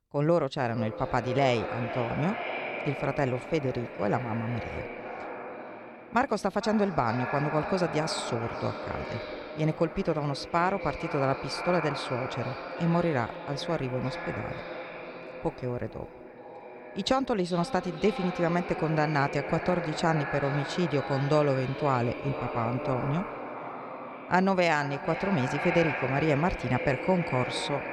Con loro c'erano il papà di lei, Antonio, il fratello Federico e la mamma Maria. Marco sta facendo il bagno quando qualcosa di assurdo accade. Viene colpito da uno sparo partito dalla pistola del suocero e morirà al suo arrivo in ospedale, poche ore dopo. I ciontoli sono stati definitivamente condannati a 14 anni per omicidio con dolo eventuale il papà Antonio, a nove anni e quattro mesi Federico, Maria e Martina per concorso